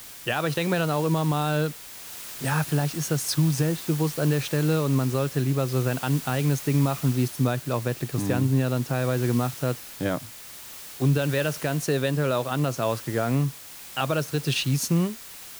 Ja, aber ich denke mir dann auch immer mal, ja, vielleicht ist das zu selbstbewusst an der Stelle und man sollte lieber so sein an- eigenes Ding machen, wie es zum Beispiel auch Wettle Christiansen mhm. ja dann teilweise gemacht hat. Ja. Und dann wäre das Ganze eventuell auch anders ausgegangen. Aber das dritte Schießen.